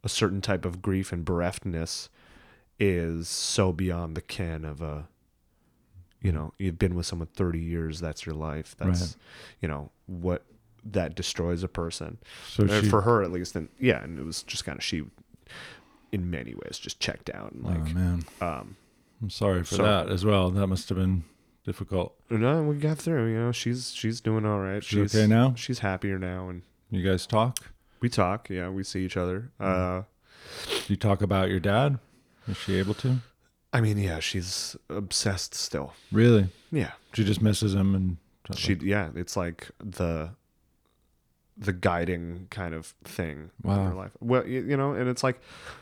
a certain type of grief and bereftness is so beyond the ken of a you know you've been with someone 30 years that's your life that's right. you know what that destroys a person. So she, for her at least, and yeah, and it was just kind of she, in many ways, just checked out. And like, oh man, um, I'm sorry for so, that as well. That must have been difficult. You no, know, we got through. You know, she's she's doing all right. She's, she's okay now. She's happier now. And you guys talk. We talk. Yeah, we see each other. Mm-hmm. Uh, Do you talk about your dad? Is she able to? I mean, yeah, she's obsessed still. Really? Yeah. She just misses him, and something. she yeah, it's like the the guiding kind of thing in wow. your life well you know and it's like